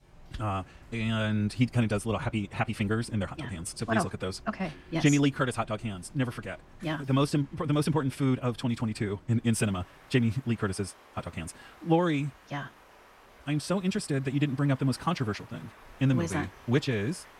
Uh, and he kind of does little happy, happy fingers in their hot yeah. dog hands. So wow. please look at those. Okay, yes, Jamie Lee Curtis hot dog hands. Never forget. Yeah, the most, imp- the most important food of twenty twenty two in in cinema, Jamie Lee Curtis's hot dog hands, Lori. Yeah. I'm so interested that you didn't bring up the most controversial thing in the movie, what is that? which is